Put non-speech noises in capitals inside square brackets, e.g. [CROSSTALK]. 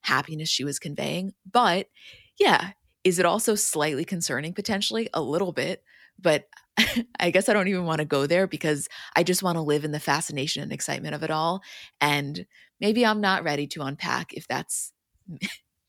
happiness she was conveying. But, yeah, is it also slightly concerning potentially? A little bit, but [LAUGHS] I guess I don't even want to go there because I just want to live in the fascination and excitement of it all. And maybe I'm not ready to unpack if that's